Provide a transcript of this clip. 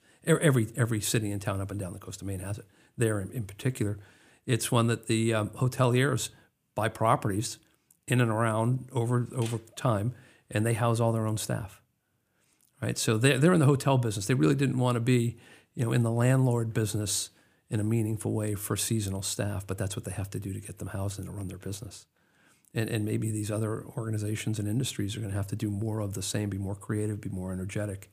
every every city and town up and down the coast of Maine has it. There in, in particular, it's one that the um, hoteliers buy properties in and around over over time and they house all their own staff. Right? So, they're in the hotel business. They really didn't want to be you know, in the landlord business in a meaningful way for seasonal staff, but that's what they have to do to get them housed and to run their business. And, and maybe these other organizations and industries are going to have to do more of the same, be more creative, be more energetic